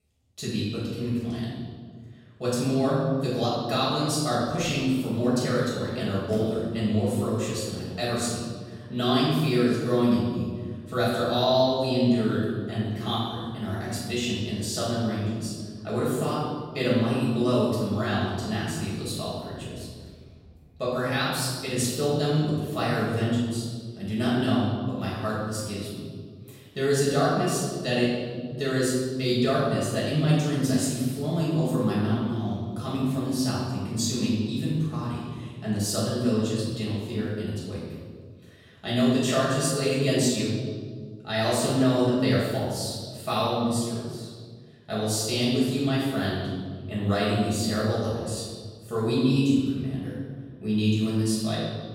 to the Utkin clan. What's more, the glo- goblins are pushing for more territory and are bolder and more ferocious than I have ever seen. Gnawing fear is growing in me, for after all we endured and conquered in our expedition in the southern ranges, I would have thought it a mighty blow to the morale and tenacity of those foul creatures. But perhaps it has filled them with the fire of vengeance. I do not know, but my heart misgives me. There is a darkness that it there is a darkness that in my dreams I see flowing over my mountain home, coming from the south and consuming even Pradi and the southern villages of Dinalthir in its wake. I know the charges laid against you. I also know that they are false, foul mistruths. I will stand with you, my friend, in writing these terrible lies, for we need you, commander. We need you in this fight.